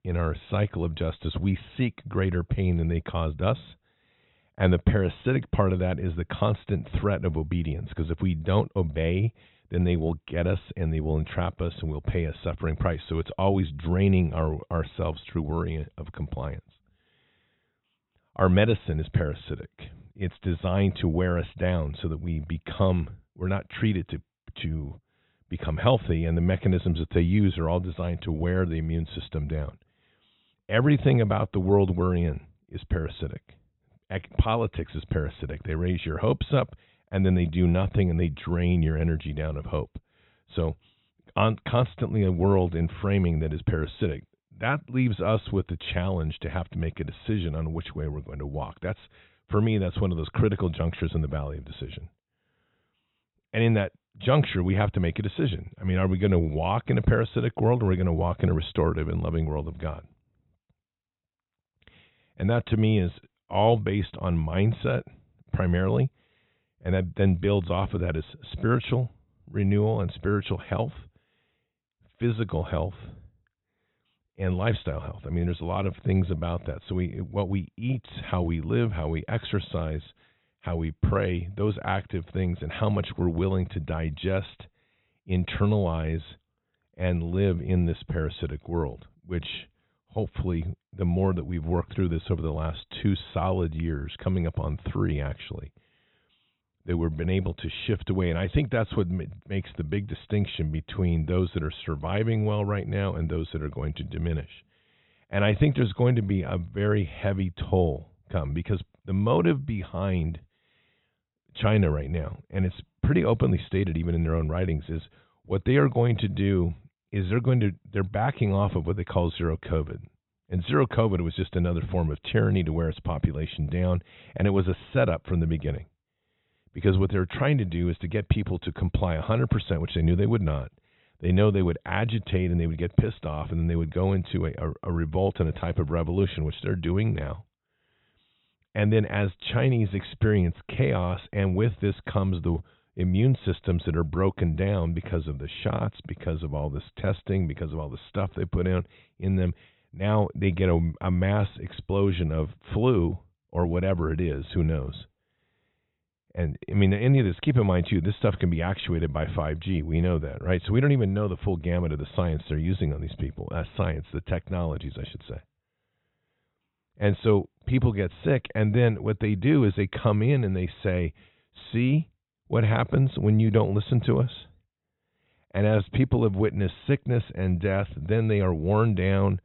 in our cycle of justice, we seek greater pain than they caused us. And the parasitic part of that is the constant threat of obedience because if we don't obey, then they will get us and they will entrap us and we'll pay a suffering price. So it's always draining our ourselves through worry of compliance. Our medicine is parasitic. It's designed to wear us down so that we become we're not treated to to become healthy and the mechanisms that they use are all designed to wear the immune system down. Everything about the world we're in is parasitic. Ec- politics is parasitic. They raise your hopes up and then they do nothing and they drain your energy down of hope. So, on constantly a world in framing that is parasitic that leaves us with the challenge to have to make a decision on which way we're going to walk that's for me that's one of those critical junctures in the valley of decision and in that juncture we have to make a decision i mean are we going to walk in a parasitic world or are we going to walk in a restorative and loving world of god and that to me is all based on mindset primarily and that then builds off of that as spiritual renewal and spiritual health physical health and lifestyle health. I mean there's a lot of things about that. So we what we eat, how we live, how we exercise, how we pray, those active things and how much we're willing to digest, internalize and live in this parasitic world, which hopefully the more that we've worked through this over the last two solid years coming up on 3 actually they were been able to shift away and i think that's what m- makes the big distinction between those that are surviving well right now and those that are going to diminish and i think there's going to be a very heavy toll come because the motive behind china right now and it's pretty openly stated even in their own writings is what they are going to do is they're going to they're backing off of what they call zero covid and zero covid was just another form of tyranny to wear its population down and it was a setup from the beginning because what they're trying to do is to get people to comply hundred percent, which they knew they would not. They know they would agitate and they would get pissed off and then they would go into a, a, a revolt and a type of revolution, which they're doing now. And then as Chinese experience chaos, and with this comes the immune systems that are broken down because of the shots, because of all this testing, because of all the stuff they put in in them, now they get a, a mass explosion of flu or whatever it is, who knows? and i mean any of this keep in mind too this stuff can be actuated by 5g we know that right so we don't even know the full gamut of the science they're using on these people as uh, science the technologies i should say and so people get sick and then what they do is they come in and they say see what happens when you don't listen to us and as people have witnessed sickness and death then they are worn down